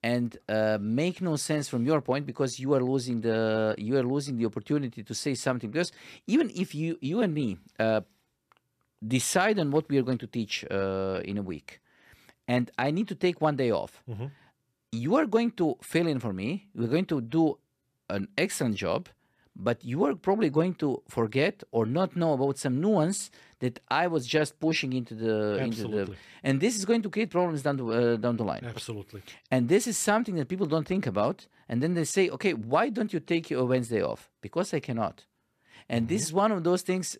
and uh, make no sense from your point because you are losing the you are losing the opportunity to say something because even if you you and me uh, decide on what we are going to teach uh, in a week and I need to take one day off mm-hmm. you are going to fill in for me we' are going to do an excellent job, but you are probably going to forget or not know about some nuance that I was just pushing into the. Into the and this is going to create problems down the, uh, down the line. Absolutely. And this is something that people don't think about. And then they say, okay, why don't you take your Wednesday off? Because I cannot. And mm-hmm. this is one of those things